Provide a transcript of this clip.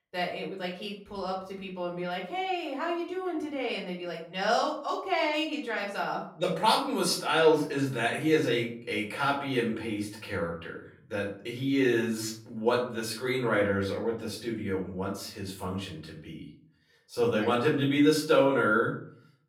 that it would like he'd pull up to people and be like hey how you doing today and they'd be like no okay he drives off the problem with styles is that he is a a copy and paste character that he is what the screenwriters or what the studio wants his function to be so they right. want him to be the stoner